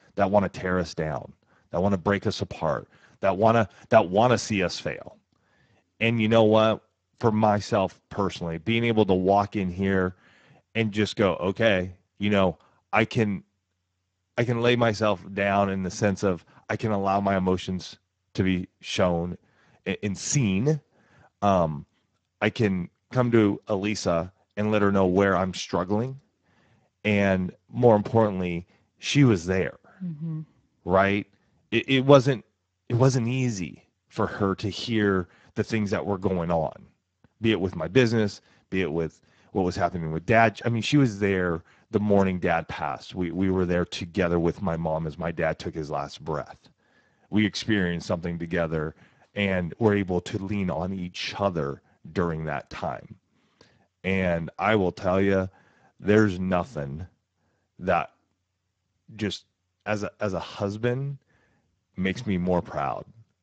That want to tear us down, that want to break us apart, that wanna that want to see us fail. And you know what? For myself personally, being able to walk in here and just go, okay, you know, I can, I can lay myself down in the sense of I can allow my emotions to be shown and seen. Um, I can come to Elisa and let her know where I'm struggling, and more importantly, she was there. Mhm. Right. It, it wasn't it wasn't easy for her to hear the things that were going on. Be it with my business, be it with what was happening with dad. I mean, she was there the morning dad passed. We we were there together with my mom as my dad took his last breath. We experienced something together and were able to lean on each other during that time. And I will tell you there's nothing that just as a, as a husband makes me more proud